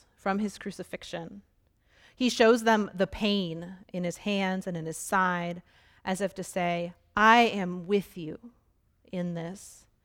from his crucifixion. He shows them the pain in his hands and in his side, as if to say, I am with you in this,